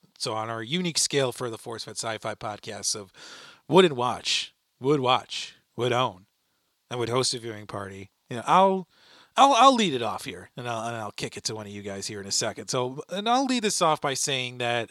so on our unique scale for the force fed sci-fi podcasts of wouldn't watch would watch would own and would host a viewing party you know i'll I'll, I'll lead it off here and'll and I'll kick it to one of you guys here in a second. So and I'll lead this off by saying that